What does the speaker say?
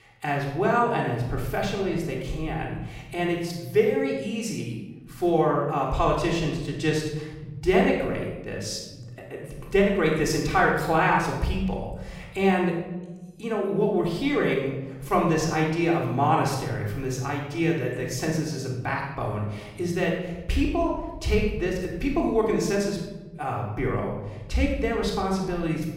as well and as professionally as they can. And it's very easy for uh, politicians to just denigrate this, uh, denigrate this entire class of people. And, you know, what we're hearing from this idea of monastery, from this idea that the census is a backbone, is that people take this, uh, people who work in the census. Uh, bureau take their responsibilities